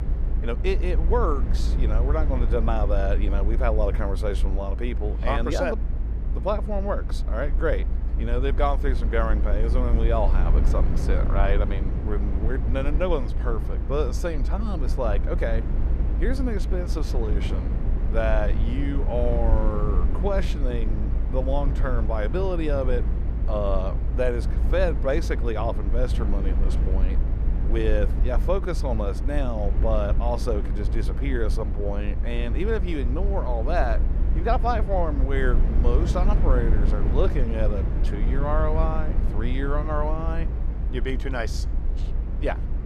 you know, it, it works. You know, we're not going to deny that. You know, we've had a lot of conversations with a lot of people. And uh, yeah, I... of the, the platform works. All right. Great. You know, they've gone through some going pay I and mean, we all have to some extent, right? I mean, we're, we're no, no one's perfect. But at the same time, it's like, okay. Here's an expensive solution that you are questioning the long term viability of it uh, that is fed basically off investor money at this point. With, yeah, focus on us now, but also could just disappear at some point. And even if you ignore all that, you've got a platform where most operators are looking at a two year ROI, three year ROI. You're being too nice. Yeah.